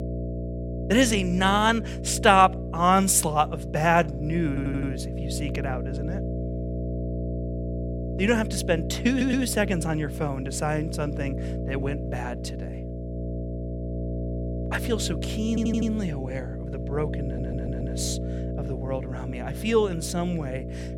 It is a non stop onslaught of bad news if you seek it out, isn't it? You don't have to spend two seconds on your phone to sign something that went bad today. I feel so keenly aware of the brokenness of the world around me. I feel in some way